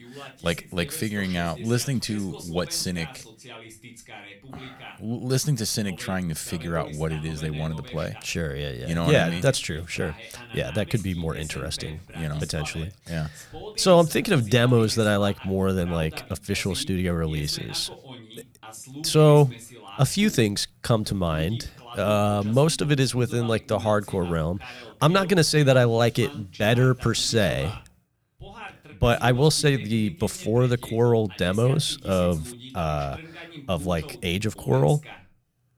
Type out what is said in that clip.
like like figuring out listening to what cynic, listening to cynic trying to figure out what it is they wanted to play. Sure, yeah, yeah, you know, yeah, what I yeah, mean? that's true. Sure, yeah, that could be more interesting. You know, potentially. Yeah. So I'm thinking of demos that I like more than like official studio releases. So a few things come to mind uh most of it is within like the hardcore realm i'm not going to say that i like it better per se but i will say the before the coral demos of uh of like age of coral